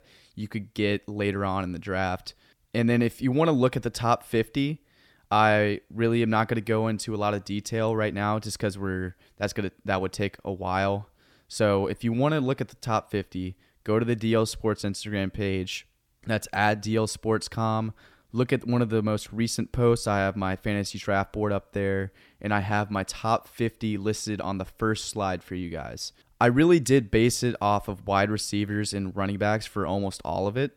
you could get later on in the draft. And then if you want to look at the top fifty I really am not going to go into a lot of detail right now, just because we're that's going to, that would take a while. So if you want to look at the top fifty, go to the DL Sports Instagram page. That's at dlsports.com. Look at one of the most recent posts. I have my fantasy draft board up there, and I have my top fifty listed on the first slide for you guys. I really did base it off of wide receivers and running backs for almost all of it.